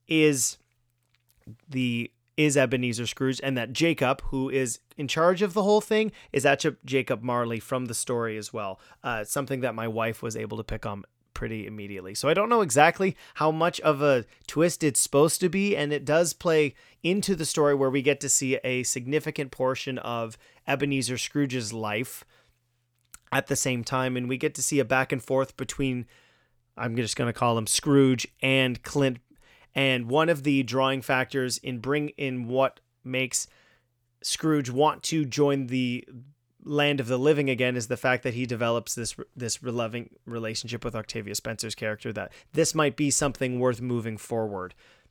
is the is Ebenezer Scrooge and that Jacob, who is in charge of the whole thing, is actually Jacob Marley from the story as well. Uh something that my wife was able to pick on pretty immediately so i don't know exactly how much of a twist it's supposed to be and it does play into the story where we get to see a significant portion of ebenezer scrooge's life at the same time and we get to see a back and forth between i'm just going to call him scrooge and clint and one of the drawing factors in bring in what makes scrooge want to join the land of the living again is the fact that he develops this this loving relationship with octavia spencer's character that this might be something worth moving forward